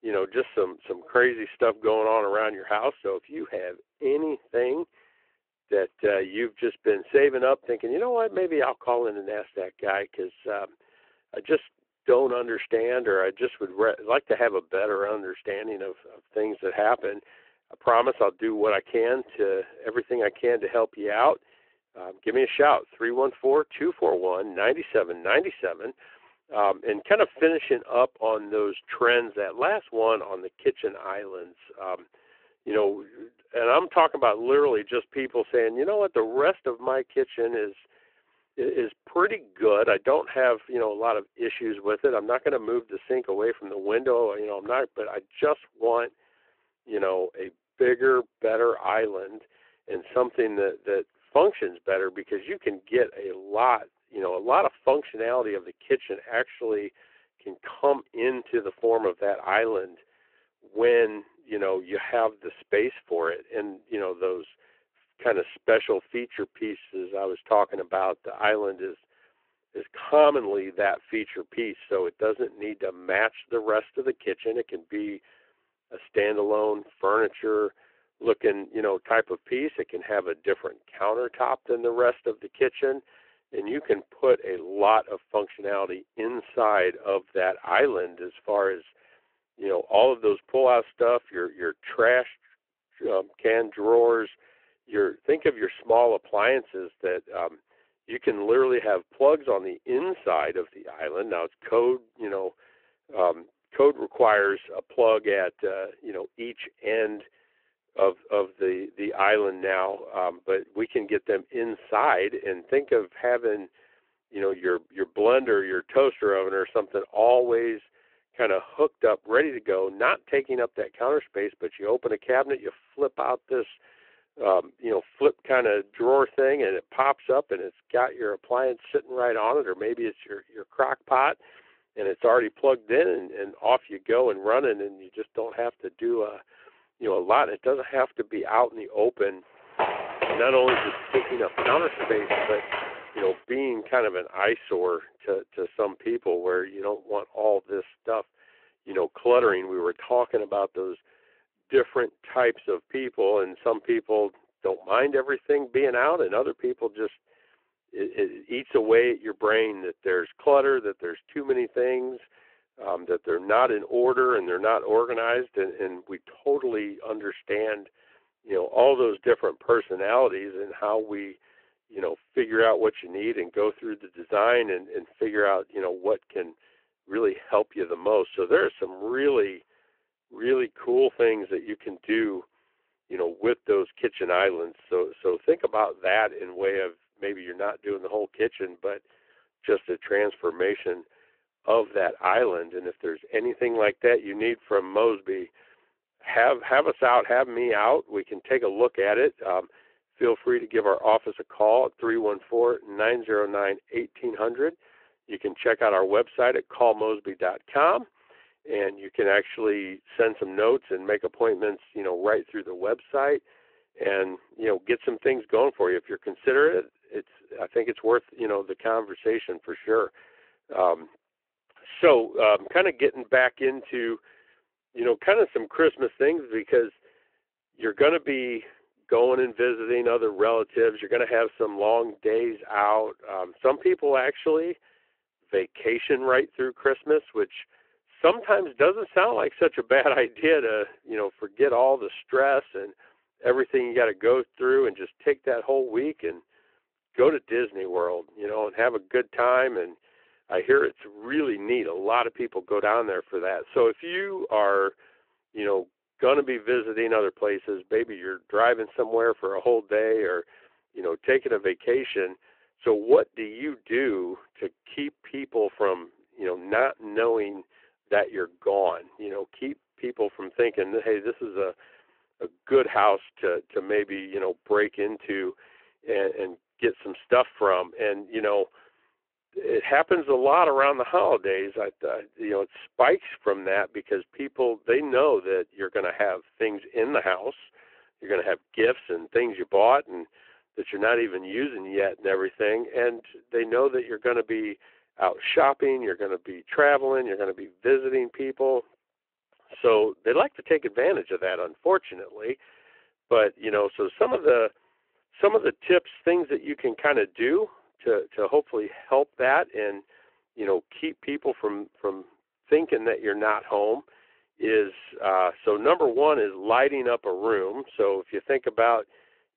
you know just some some crazy stuff going on around your house so if you have anything that, uh, you've just been saving up thinking, you know what, maybe I'll call in and ask that guy. Cause, um, I just don't understand, or I just would re- like to have a better understanding of, of things that happen. I promise I'll do what I can to everything I can to help you out. Um, give me a shout 314-241-9797. Um, and kind of finishing up on those trends, that last one on the kitchen islands, um, you know and i'm talking about literally just people saying you know what the rest of my kitchen is is pretty good i don't have you know a lot of issues with it i'm not going to move the sink away from the window you know i'm not but i just want you know a bigger better island and something that that functions better because you can get a lot you know a lot of functionality of the kitchen actually can come into the form of that island when you know you have the space for it and you know those f- kind of special feature pieces i was talking about the island is is commonly that feature piece so it doesn't need to match the rest of the kitchen it can be a standalone furniture looking you know type of piece it can have a different countertop than the rest of the kitchen and you can put a lot of functionality inside of that island as far as you know all of those pull-out stuff, your your trash um, can drawers, your think of your small appliances that um, you can literally have plugs on the inside of the island. Now it's code, you know, um, code requires a plug at uh, you know each end of of the the island now, um, but we can get them inside and think of having, you know, your your blender, your toaster oven, or something always. Kind of hooked up, ready to go. Not taking up that counter space, but you open a cabinet, you flip out this, um, you know, flip kind of drawer thing, and it pops up, and it's got your appliance sitting right on it. Or maybe it's your your crock pot, and it's already plugged in, and, and off you go and running, and you just don't have to do a, you know, a lot. It doesn't have to be out in the open. Not only just taking up counter space, but you know being kind of an eyesore to, to some people where you don't want all this stuff you know cluttering we were talking about those different types of people and some people don't mind everything being out and other people just it, it eats away at your brain that there's clutter that there's too many things um, that they're not in order and they're not organized and, and we totally understand you know all those different personalities and how we you know figure out what you need and go through the design and and figure out you know what can really help you the most so there are some really really cool things that you can do you know with those kitchen islands so so think about that in way of maybe you're not doing the whole kitchen but just a transformation of that island and if there's anything like that you need from Mosby have have us out have me out we can take a look at it um feel free to give our office a call at 314-909-1800. You can check out our website at callmosby.com and you can actually send some notes and make appointments, you know, right through the website and, you know, get some things going for you if you're considering it. It's I think it's worth, you know, the conversation for sure. Um, so, um kind of getting back into, you know, kind of some Christmas things because you're going to be Going and visiting other relatives. You're going to have some long days out. Um, some people actually vacation right through Christmas, which sometimes doesn't sound like such a bad idea to, you know, forget all the stress and everything you got to go through and just take that whole week and go to Disney World, you know, and have a good time. And I hear it's really neat. A lot of people go down there for that. So if you are, you know, Gonna be visiting other places. Maybe you're driving somewhere for a whole day, or you know, taking a vacation. So, what do you do to keep people from you know not knowing that you're gone? You know, keep people from thinking, hey, this is a a good house to to maybe you know break into and, and get some stuff from, and you know it happens a lot around the holidays I, I you know it spikes from that because people they know that you're going to have things in the house you're going to have gifts and things you bought and that you're not even using yet and everything and they know that you're going to be out shopping you're going to be traveling you're going to be visiting people so they like to take advantage of that unfortunately but you know so some of the some of the tips things that you can kind of do to To hopefully help that and you know keep people from from thinking that you're not home is uh, so number one is lighting up a room. So if you think about